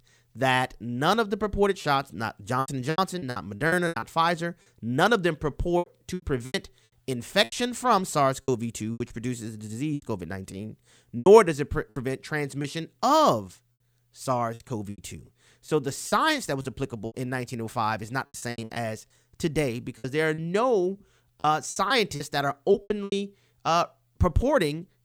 that none of the purported shots, not johnson & johnson, not moderna, not pfizer, none of them purport to prevent infection from sars-cov-2, which produces the disease covid-19, nor does it pre- prevent transmission of sars-cov-2. so the science that was applicable in 1905 is not the same as today, because there are no uh, scientists that are openly uh, purporting